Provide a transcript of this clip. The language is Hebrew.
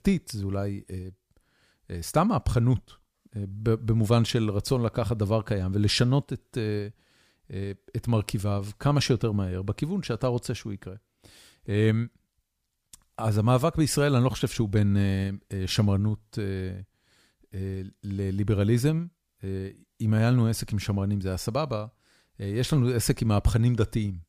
זה אולי סתם מהפכנות, במובן של רצון לקחת דבר קיים ולשנות את, את מרכיביו כמה שיותר מהר, בכיוון שאתה רוצה שהוא יקרה. אז המאבק בישראל, אני לא חושב שהוא בין שמרנות לליברליזם. אם היה לנו עסק עם שמרנים זה היה סבבה. יש לנו עסק עם מהפכנים דתיים.